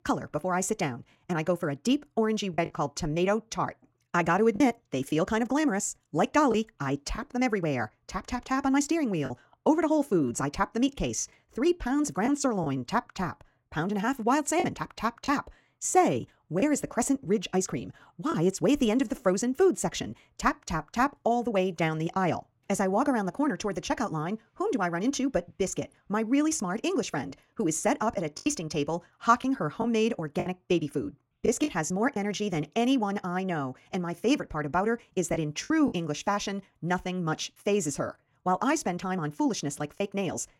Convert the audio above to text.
color before I sit down, and I go for a deep orangey red called tomato tart. I gotta admit, they feel kind of glamorous. Like Dolly, I tap them everywhere. Tap, tap, tap on my steering wheel. Over to Whole Foods, I tap the meat case. Three pounds of ground sirloin, tap, tap. Pound and a half of wild salmon, tap, tap, tap. Say, where is the Crescent Ridge ice cream? Why, it's way at the end of the frozen food section. Tap, tap, tap all the way down the aisle. As I walk around the corner toward the checkout line, whom do I run into but Biscuit, my really smart English friend, who is set up at a tasting table hawking her homemade organic baby food. Biscuit has more energy than anyone I know, and my favorite part about her is that in true English fashion, nothing much phases her. While I spend time on foolishness like fake nails,